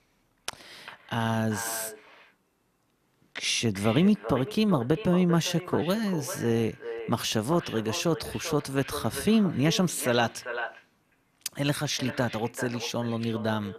אז כשדברים מתפרקים, הרבה פעמים מה שקורה זה... מחשבות, רגשות, תחושות ודחפים, נהיה שם סלט. אין לך שליטה, אתה רוצה לישון, לא נרדם.